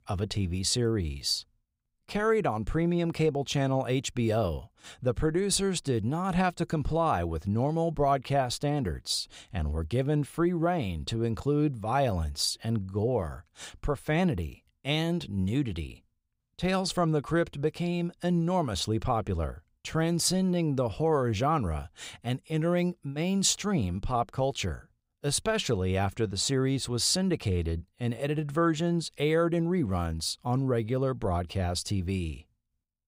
of a TV series. Carried on premium cable channel HBO, the producers did not have to comply with normal broadcast standards and were given free reign to include violence and gore, profanity and nudity. Tales from the Crypt became enormously popular, transcending the horror genre and entering mainstream pop culture. Especially after the series was syndicated and edited versions aired in reruns on regular broadcast TV.